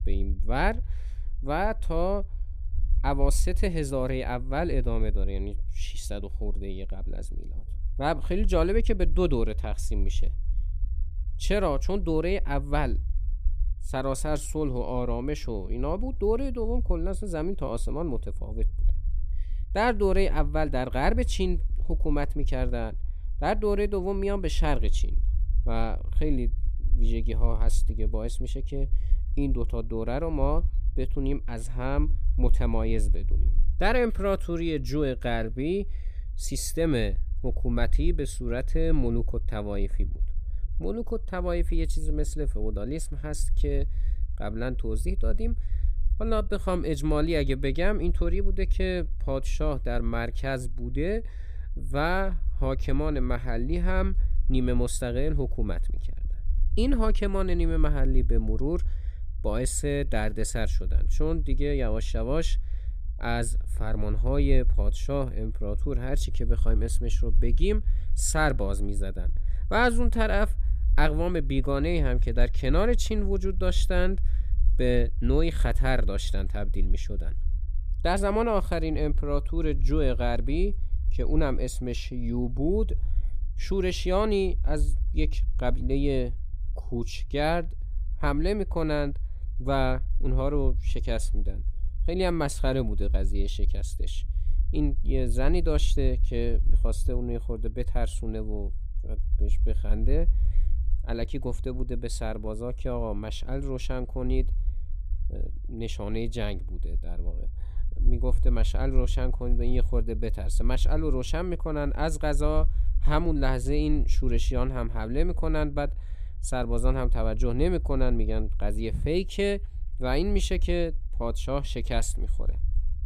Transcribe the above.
به این ور و تا اواسط هزاره اول ادامه داره یعنی 600 و خورده ای قبل از میلاد و خیلی جالبه که به دو دوره تقسیم میشه چرا؟ چون دوره اول سراسر صلح و آرامش و اینا بود دوره دوم کلا زمین تا آسمان متفاوت بوده در دوره اول در غرب چین حکومت میکردن در دوره دوم میان به شرق چین و خیلی ویژگی ها هست دیگه باعث میشه که این دوتا دوره رو ما بتونیم از هم متمایز بدونیم در امپراتوری جو غربی سیستم حکومتی به صورت ملوک و توایفی بود ملوک و یه چیز مثل فودالیسم هست که قبلا توضیح دادیم حالا بخوام اجمالی اگه بگم اینطوری بوده که پادشاه در مرکز بوده و حاکمان محلی هم نیمه مستقل حکومت میکردن این حاکمان نیمه محلی به مرور باعث دردسر شدند چون دیگه یواش یواش از فرمانهای پادشاه امپراتور هرچی که بخوایم اسمش رو بگیم سر باز میزدن و از اون طرف اقوام بیگانه هم که در کنار چین وجود داشتند به نوعی خطر داشتند تبدیل می شدند در زمان آخرین امپراتور جو غربی که اونم اسمش یو بود شورشیانی از یک قبیله کوچگرد حمله می کنند و اونها رو شکست می دن. خیلی هم مسخره بوده قضیه شکستش این یه زنی داشته که میخواسته اونو یه خورده بترسونه به و بهش بخنده علکی گفته بوده به سربازا که آقا مشعل روشن کنید نشانه جنگ بوده در واقع میگفته مشعل روشن کنید و این یه خورده بترسه مشعل رو روشن میکنن از قضا همون لحظه این شورشیان هم حمله میکنن بعد سربازان هم توجه نمیکنن میگن قضیه فیکه و این میشه که پادشاه شکست میخوره